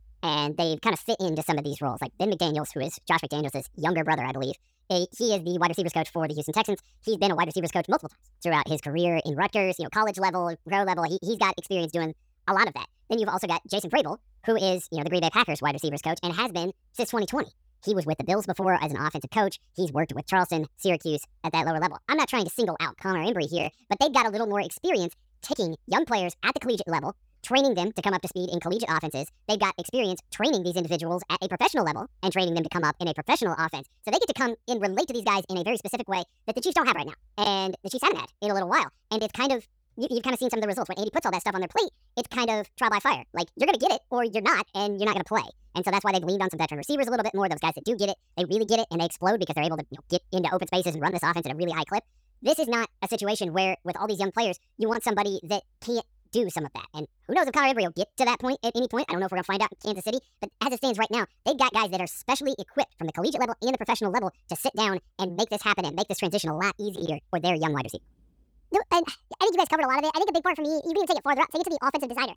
and they kind of fit into some of these roles like ben mcdaniels who is josh mcdaniels' younger brother i believe he is the wide receivers coach for the houston texans he's been a wide receivers coach multiple times throughout his career in rutgers you know college level row level he, he's got experience doing a lot of that then you've also got jason fraibel who is you know the Green Bay Packers wide receivers coach and has been since 2020? He was with the Bills before as an offensive coach. He's worked with Charleston, Syracuse at that lower level. I'm not trying to single out Connor Embry here, but they've got a little more experience taking young players at the collegiate level, training them to come up to speed in collegiate offenses. They've got experience training these individuals at a professional level. And training them to come up in a professional offense. So they get to come and relate to these guys in a very specific way that the Chiefs don't have right now. And the Chiefs haven't had in a little while. And it's kind of you, you've kind of seen some of the results. When Andy puts all that stuff on their plate, it's kind of trial by fire. Like you're gonna get it or you're not, and you're not gonna play. And so that's why they've leaned on some veteran receivers a little bit more, those guys that do get it. They really get it, and they explode because they're able to you know, get into open spaces and run this offense at a really high clip. This is not a situation where, with all these young players, you want somebody that can't do some of that. And who knows if Connor Embry will get to that point at any point? I don't know if we're going to find out in Kansas City. But as it stands right now, they've got guys that are specially equipped from the collegiate level and the professional level to sit down. And make this happen and make this transition a lot easier for their young wide receiver. And I think you guys covered a lot of it. I think a big part for me, you can even take it farther up, take it to the offensive designer.